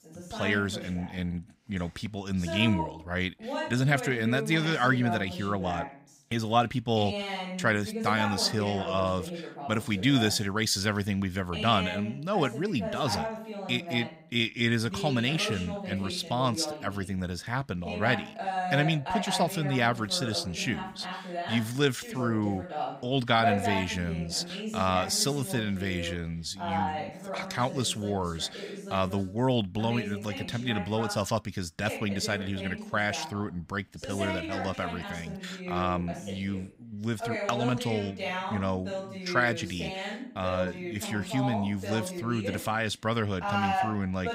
players and and you know people in the game world right it doesn't have to and that's the other argument that i hear a lot is a lot of people try to die on this hill of but if we do this it erases everything we've ever done and no it really doesn't it it, it is a culmination and response to everything that has happened already and i mean put yourself in the average citizen's shoes you've lived through old god invasions uh silithid invasions you countless wars uh, the world blowing like attempting to blow itself up because Deathwing decided he was gonna crash through it and break the pillar that held up everything. Um you've lived through elemental, you know, tragedy. Uh if you're human, you've lived through the Defias Brotherhood coming through and